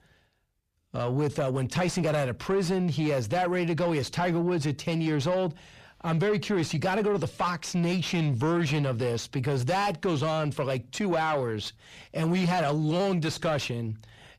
uh, with uh, when Tyson got out of prison. He has that ready to go. He has Tiger Woods at ten years old. I'm very curious. You got to go to the Fox Nation version of this because that goes on for like two hours, and we had a long discussion